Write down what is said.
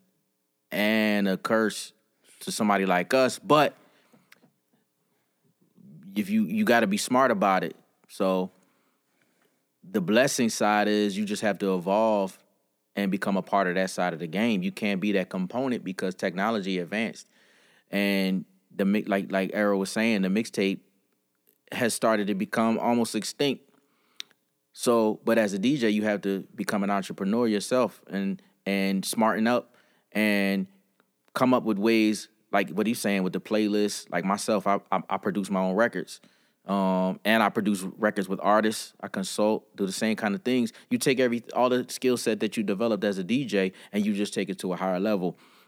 and a curse. To somebody like us, but if you you gotta be smart about it. So the blessing side is you just have to evolve and become a part of that side of the game. You can't be that component because technology advanced. And the mix like like Errol was saying, the mixtape has started to become almost extinct. So, but as a DJ, you have to become an entrepreneur yourself and and smarten up and come up with ways like what he's saying with the playlist like myself I, I I produce my own records um, and i produce records with artists i consult do the same kind of things you take every all the skill set that you developed as a dj and you just take it to a higher level